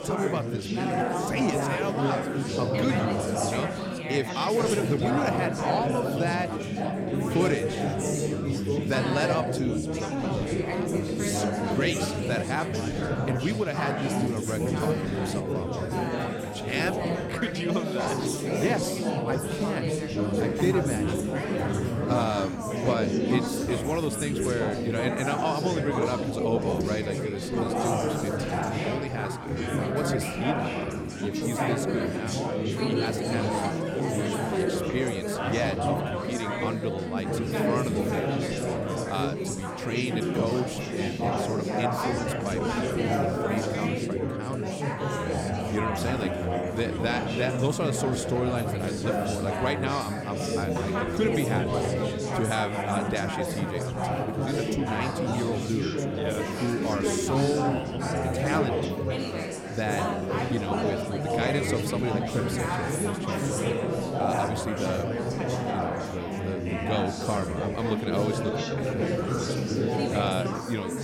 tell me about this man. Like, say it, say it out loud. How good you are, you know. If I would have been, then we would have had all of that footage that led up to the the the disgrace that happened, and we would have had this dude on record talking himself up like a fucking champion. Could you imagine? Yes, I can. I did imagine it. Uh, but it's it's one of those things where, you know, and, and I'll, I'm only bringing it up because of Oboe, right? Like this, this dude who's 15, who only has, like, what's his healing like if he's this good now? He hasn't had the, the, the experience yet of competing under the lights in front of the fans mm-hmm. uh, to be trained and coached and, and sort of influenced by people who have made Counter Strike Counter Strike. You know what I'm saying? Like, that, that, that, those are the sort of storylines that I live for. Like, right now, I'm, I'm I, I couldn't be happier. To have uh Dashie and TJ on the team because these are two 19 year old dudes yeah. who are so talented that you know with with the guidance of somebody like Crim six who has the most championship uh obviously the you know the the the goat karma I'm, I'm looking at, I always look at the at my voice up there uh you know